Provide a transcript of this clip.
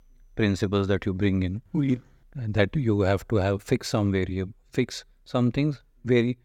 principles that you bring in. Yeah. That you have to have fix some variable, fix some things, vary